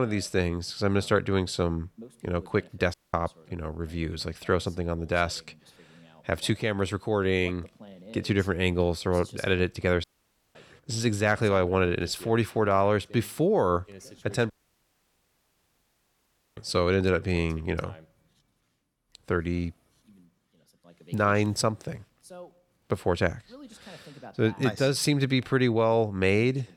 of these things because I'm gonna start doing some you know quick desktop you know reviews, like throw something on the desk. Have two cameras recording, get two different angles, throw edit it together This is exactly why I wanted, and it. it's forty-four dollars before a ten Amazon. So it ended up being, you know, thirty-nine something before tax. So it, it does see. seem to be pretty well made.